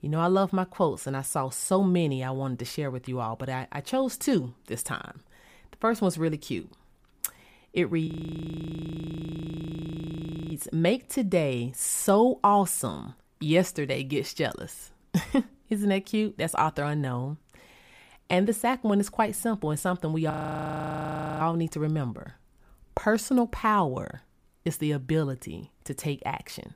You know, I love my quotes and I saw so many I wanted to share with you all, but I, I chose two this time. The first one's really cute it reads Make today so awesome. Yesterday gets jealous. Isn't that cute? That's author unknown. And the second one is quite simple and something we all need to remember. Personal power is the ability to take action.